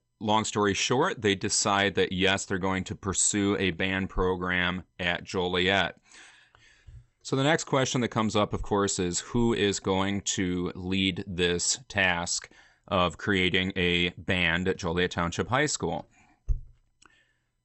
long story short, they decide that yes, they're going to pursue a band program at Joliet. So the next question that comes up, of course, is who is going to lead this task of creating a band at Joliet Township High School?